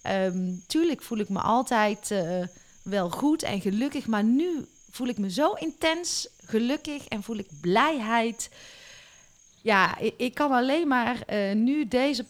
Um, tuurlijk voel ik me altijd uh, wel goed en gelukkig. Maar nu voel ik me zo intens gelukkig en voel ik blijheid. Ja, ik, ik kan alleen maar uh, nu deze